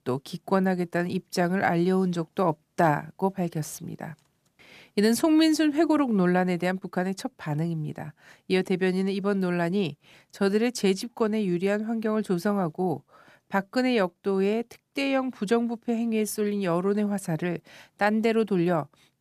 기권하겠다는 입장을 알려온 적도 없다고 밝혔습니다. 이는 송민순 회고록 논란에 대한 북한의 첫 반응입니다. 이어 대변인은 이번 논란이 저들의 재집권에 유리한 환경을 조성하고 박근혜 역도의 특대형 부정부패 행위에 쏠린 여론의 화살을 딴 데로 돌려